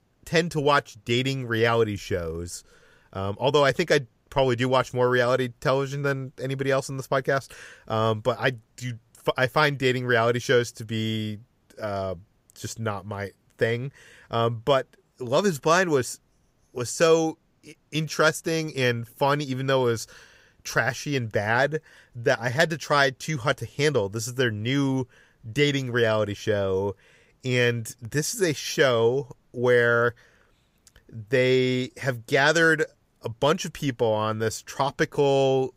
tend to watch dating reality shows, um, although I think I probably do watch more reality television than anybody else in this podcast. Um, but I do I find dating reality shows to be uh, just not my thing um, but love is blind was was so interesting and funny even though it was trashy and bad that I had to try too hot to handle this is their new dating reality show and this is a show where they have gathered a bunch of people on this tropical